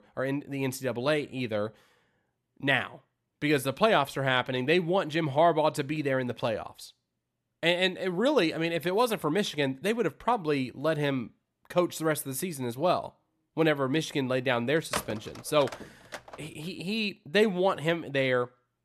or in the NCAA either now. Because the playoffs are happening, they want Jim Harbaugh to be there in the playoffs, and, and it really, I mean, if it wasn't for Michigan, they would have probably let him coach the rest of the season as well. Whenever Michigan laid down their suspension, so he he they want him there.